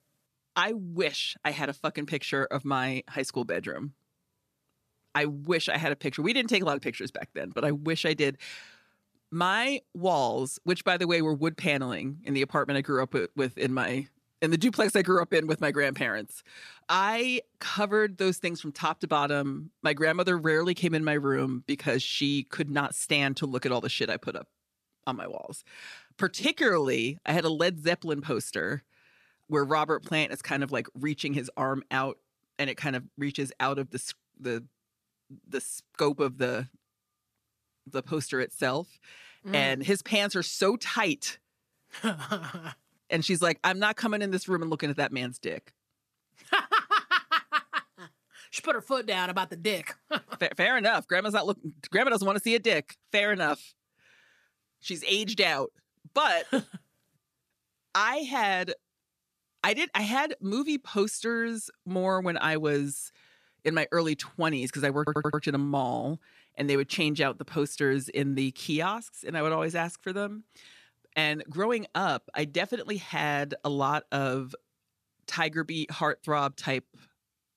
I wish I had a fucking picture of my high school bedroom. I wish I had a picture. We didn't take a lot of pictures back then, but I wish I did. My walls, which by the way were wood paneling in the apartment I grew up with in my in the duplex I grew up in with my grandparents, I covered those things from top to bottom. My grandmother rarely came in my room because she could not stand to look at all the shit I put up on my walls. Particularly, I had a Led Zeppelin poster where Robert Plant is kind of like reaching his arm out and it kind of reaches out of the the the scope of the the poster itself, mm. and his pants are so tight. and she's like i'm not coming in this room and looking at that man's dick she put her foot down about the dick fair, fair enough grandma's not looking grandma doesn't want to see a dick fair enough she's aged out but i had i did i had movie posters more when i was in my early 20s because i worked in a mall and they would change out the posters in the kiosks and i would always ask for them and growing up, I definitely had a lot of Tiger Beat, Heartthrob type